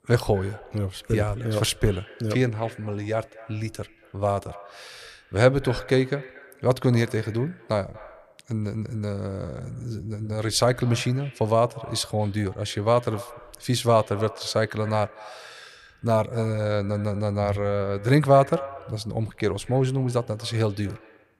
weggooien. Ja, verspillen. Ja, ja. verspillen. Ja. 4,5 miljard liter water. We hebben toch gekeken... wat kunnen we hier tegen doen? Nou ja, een een, een, een, een recyclemachine voor water is gewoon duur. Als je water, vies water wilt recyclen naar... Naar, uh, na, na, na, naar uh, drinkwater. Dat is een omgekeerde osmose, noemen ze dat. Nou, dat is heel duur.